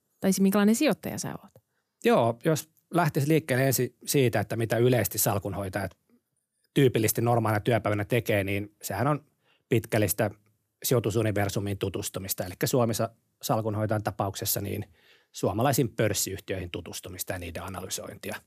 Tai siis minkälainen sijoittaja sä oot? Joo, jos lähtisi liikkeelle ensin siitä, että mitä yleisesti salkunhoitajat tyypillisesti normaalina työpäivänä tekee, niin sehän on pitkällistä – sijoitusuniversumiin tutustumista, eli Suomessa salkunhoitajan tapauksessa niin suomalaisiin pörssiyhtiöihin tutustumista ja niiden analysointia.